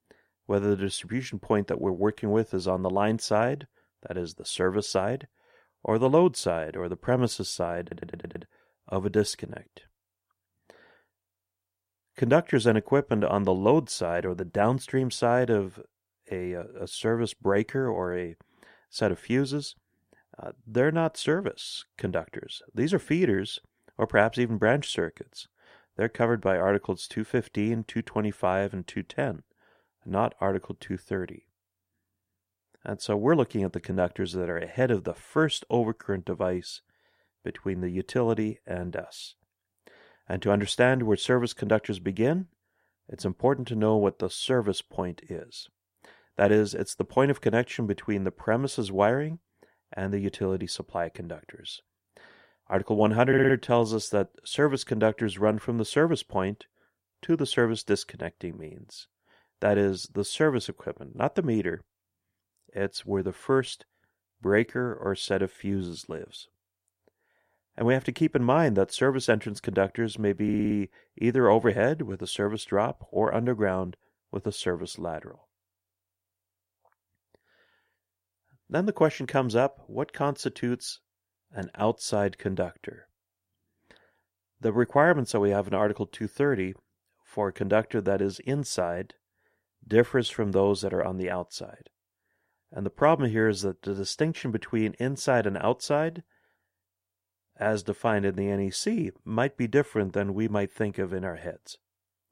Whether the distribution point that we're working with is on the line side, that is the service side, or the load side or the premises side of a disconnect. Conductors and equipment on the load side or the downstream side of a, a service breaker or a set of fuses, uh, they're not service conductors. These are feeders or perhaps even branch circuits. They're covered by Articles 215, 225, and 210. Not Article 230. And so we're looking at the conductors that are ahead of the first overcurrent device between the utility and us. And to understand where service conductors begin, it's important to know what the service point is. That is, it's the point of connection between the premises wiring and the utility supply conductors. Article 100 tells us that service conductors run from the service point to the service disconnecting means. That is the service equipment, not the meter. It's where the first breaker or set of fuses lives. And we have to keep in mind that service entrance conductors may be either overhead with a service drop or underground with a service lateral. Then the question comes up what constitutes an outside conductor? The requirements that we have in Article 230 for a conductor that is inside differs from those that are on the outside and the problem here is that the distinction between inside and outside as defined in the nec might be different than we might think of in our heads